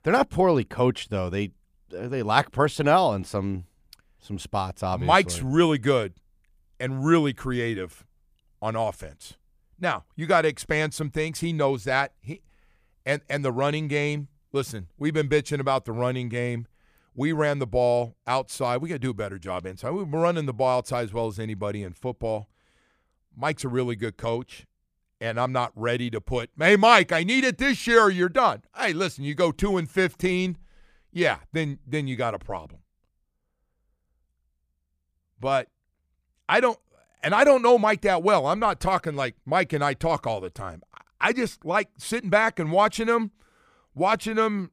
they're not poorly coached though. They they lack personnel in some some spots. Obviously, Mike's really good and really creative on offense. Now you got to expand some things. He knows that he and and the running game. Listen, we've been bitching about the running game. We ran the ball outside. We got to do a better job inside. We've been running the ball outside as well as anybody in football. Mike's a really good coach, and I'm not ready to put, hey, Mike, I need it this year or you're done. Hey, listen, you go two and fifteen. Yeah, then then you got a problem. But I don't and I don't know Mike that well. I'm not talking like Mike and I talk all the time. I just like sitting back and watching him watching him